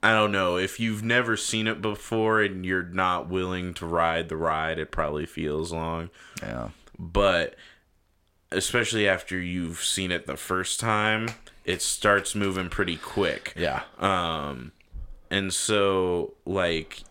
I don't know. If you've never seen it before and you're not willing to ride the ride, it probably feels long. Yeah. But especially after you've seen it the first time, it starts moving pretty quick. Yeah. Um,. And so, like,